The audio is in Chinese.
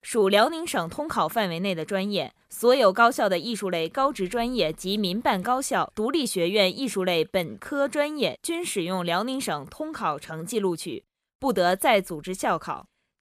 属辽宁省通考范围内的专业，所有高校的艺术类高职专业及民办高校、独立学院艺术类本科专业均使用辽宁省通考成绩录取，不得再组织校考